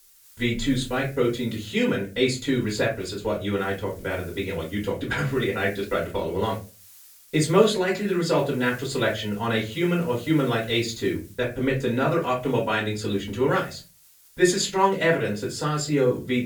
spike protein to human ACE2 receptors is what you and I talked about at the beginning. What you talked about, really, and I just tried to follow along. Is most likely the result of natural selection on a human or human-like ACE2 that permits another optimal binding solution to arise. This is strong evidence that SARS-CoV-2